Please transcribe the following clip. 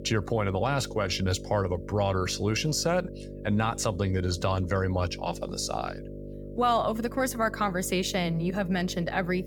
to your point of the last question as part of a broader solution set and not something that is done very much off of the side. Well over the course of our conversation you have mentioned